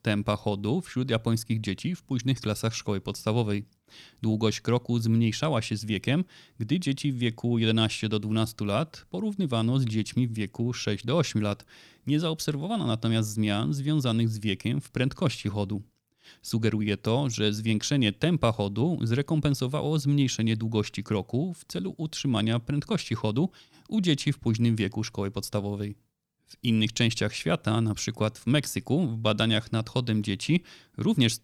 tempa chodu wśród japońskich dzieci w późnych klasach szkoły podstawowej. Długość kroku zmniejszała się z wiekiem, gdy dzieci w wieku 11 do 12 lat porównywano z dziećmi w wieku 6 do 8 lat. Nie zaobserwowano natomiast zmian związanych z wiekiem w prędkości chodu. Sugeruje to, że zwiększenie tempa chodu zrekompensowało zmniejszenie długości kroku w celu utrzymania prędkości chodu u dzieci w późnym wieku szkoły podstawowej. W innych częściach świata, np. w Meksyku, w badaniach nad chodem dzieci również